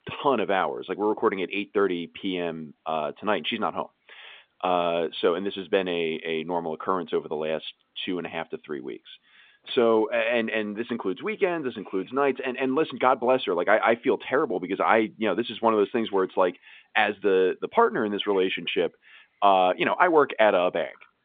ton of hours like we're recording at 8 30 p.m uh tonight and she's not home uh so and this has been a, a normal occurrence over the last two and a half to three weeks so and and this includes weekends this includes nights and and listen god bless her like I, I feel terrible because I you know this is one of those things where it's like as the the partner in this relationship uh you know I work at a bank